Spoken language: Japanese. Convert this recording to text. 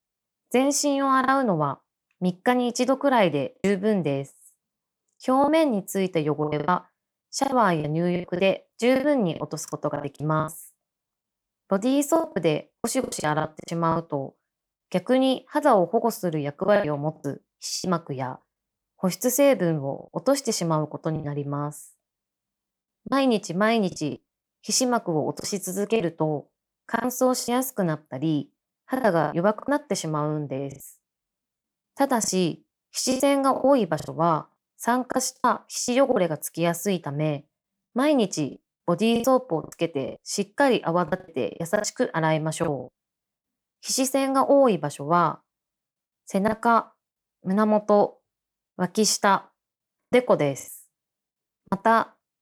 。全身を洗うのは3日に1度くらいで十分です。表面についた汚れはシャワーや入浴で十分に落とすことができます。ボディーソープでゴシゴシ洗ってしまうと逆に肌を保護する役割を持つ皮脂膜や保湿成分を落としてしまうことになります。毎日毎日皮脂膜を落とし続けると乾燥しやすくなったり肌が弱くなってしまうんです。ただし皮脂腺が多い場所は酸化した皮脂汚れがつきやすいため毎日ボディーソープをつけてしっかり泡立てて優しく洗いましょう。皮脂腺が多い場所は、背中、胸元、脇下、おでこです。また